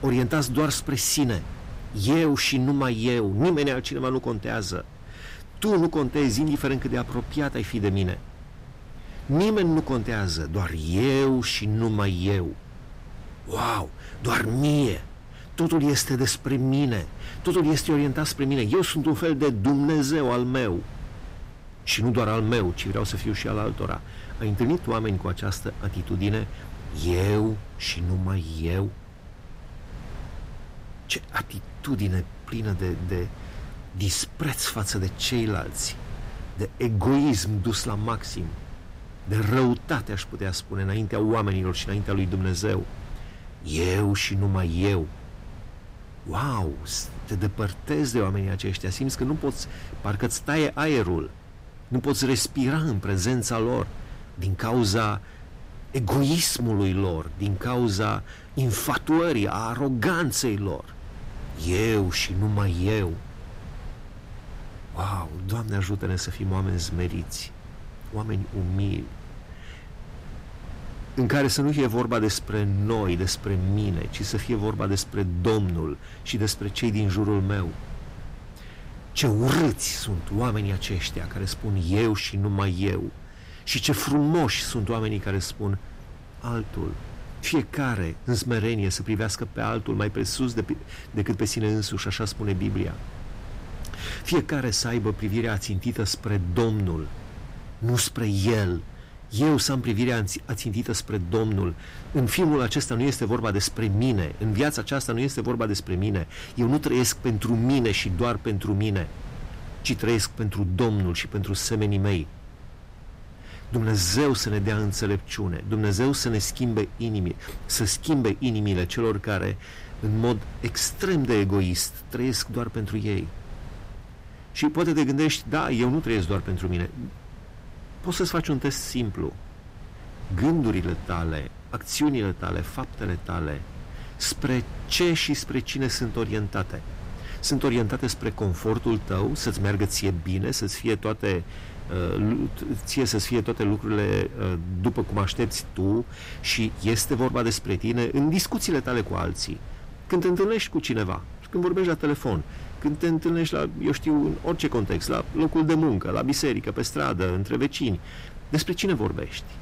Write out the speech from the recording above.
orientați doar spre sine, eu și numai eu, nimeni altcineva nu contează. Tu nu contezi, indiferent cât de apropiat ai fi de mine. Nimeni nu contează, doar eu și numai eu. Wow, doar mie. Totul este despre mine. Totul este orientat spre mine. Eu sunt un fel de Dumnezeu al meu. Și nu doar al meu, ci vreau să fiu și al altora. Ai întâlnit oameni cu această atitudine, eu și numai eu? Ce atitudine plină de, de dispreț față de ceilalți. De egoism dus la maxim. De răutate, aș putea spune, înaintea oamenilor și înaintea lui Dumnezeu. Eu și numai eu wow, te depărtezi de oamenii aceștia, simți că nu poți, parcă îți taie aerul, nu poți respira în prezența lor din cauza egoismului lor, din cauza infatuării, a aroganței lor, eu și numai eu. Wow, Doamne ajută-ne să fim oameni zmeriți, oameni umili, în care să nu fie vorba despre noi, despre mine, ci să fie vorba despre Domnul și despre cei din jurul meu. Ce urâți sunt oamenii aceștia care spun eu și numai eu, și ce frumoși sunt oamenii care spun altul. Fiecare, în smerenie, să privească pe altul mai presus de, decât pe sine însuși, așa spune Biblia. Fiecare să aibă privirea țintită spre Domnul, nu spre El. Eu să am privirea ațintită spre Domnul. În filmul acesta nu este vorba despre mine, în viața aceasta nu este vorba despre mine. Eu nu trăiesc pentru mine și doar pentru mine, ci trăiesc pentru Domnul și pentru semenii mei. Dumnezeu să ne dea înțelepciune, Dumnezeu să ne schimbe inimile, să schimbe inimile celor care, în mod extrem de egoist, trăiesc doar pentru ei. Și poate te gândești, da, eu nu trăiesc doar pentru mine. Poți să-ți faci un test simplu. Gândurile tale, acțiunile tale, faptele tale, spre ce și spre cine sunt orientate? Sunt orientate spre confortul tău, să-ți meargă ție bine, să-ți fie toate să fie toate lucrurile după cum aștepți tu și este vorba despre tine în discuțiile tale cu alții când te întâlnești cu cineva, când vorbești la telefon, când te întâlnești la, eu știu, în orice context, la locul de muncă, la biserică, pe stradă, între vecini, despre cine vorbești?